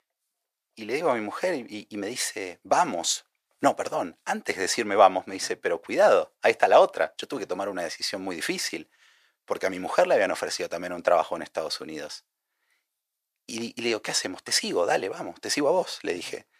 Y le digo a mi mujer y, y me dice, vamos, no, perdón, antes de decirme vamos, me dice, pero cuidado, ahí está la otra, yo tuve que tomar una decisión muy difícil. Porque a mi mujer le habían ofrecido también un trabajo en Estados Unidos. Y, y le digo ¿qué hacemos? Te sigo, dale, vamos. Te sigo a vos. Le dije.